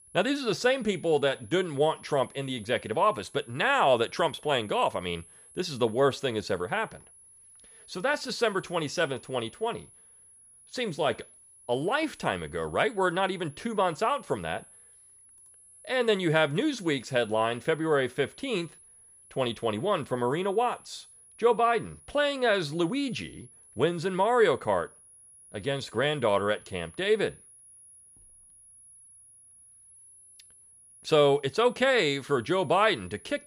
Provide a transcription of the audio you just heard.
Now, these are the same people that didn't want Trump in the executive office. But now that Trump's playing golf, I mean, this is the worst thing that's ever happened. So, that's December 27th, 2020. Seems like. A lifetime ago, right? We're not even two months out from that. And then you have Newsweek's headline, February 15th, 2021, from Marina Watts Joe Biden playing as Luigi wins in Mario Kart against granddaughter at Camp David. So it's okay for Joe Biden to kick